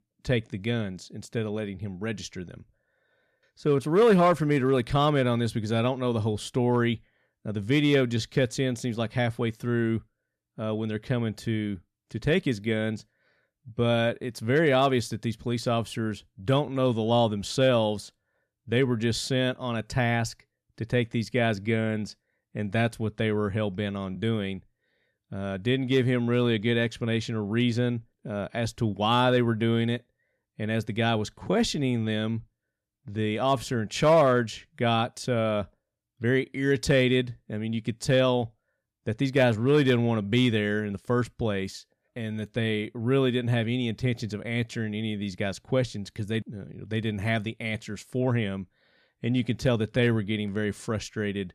take the guns instead of letting him register them. So it's really hard for me to really comment on this because I don't know the whole story. Uh, the video just cuts in, seems like halfway through uh, when they're coming to, to take his guns. But it's very obvious that these police officers don't know the law themselves. They were just sent on a task to take these guys' guns, and that's what they were hell bent on doing. Uh, didn't give him really a good explanation or reason uh, as to why they were doing it. And as the guy was questioning them, the officer in charge got uh, very irritated. I mean, you could tell that these guys really didn't want to be there in the first place. And that they really didn't have any intentions of answering any of these guys' questions because they you know, they didn't have the answers for him. And you can tell that they were getting very frustrated